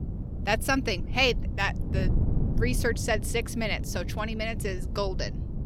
That's something. Hey, that, the, Research said six minutes. So 20 minutes is golden.